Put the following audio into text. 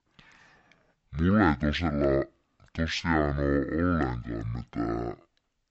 mulla ei tosiaan ole ollenkaan mitään